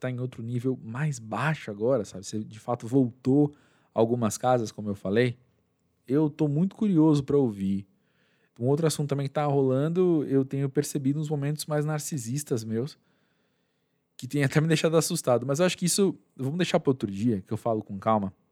tá em outro nível mais baixo agora, sabe? Você de fato voltou a algumas casas, como eu falei? Eu tô muito curioso para ouvir. Um outro assunto também que tá rolando, eu tenho percebido uns momentos mais narcisistas meus, que tem até me deixado assustado. Mas eu acho que isso. Vamos deixar para outro dia que eu falo com calma.